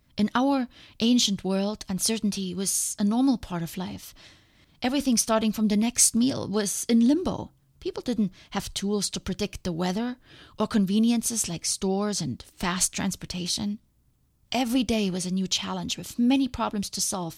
In our ancient world, uncertainty was a normal part of life. Everything starting from the next meal was in limbo. People didn't have tools to predict the weather or conveniences like stores and fast transportation. Every day was a new challenge with many problems to